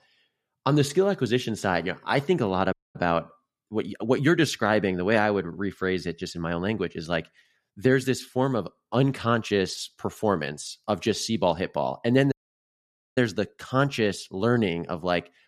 on the skill acquisition side you know i think a lot about what you, what you're describing the way i would rephrase it just in my own language is like there's this form of unconscious performance of just seaball ball hit ball and then there's the conscious learning of like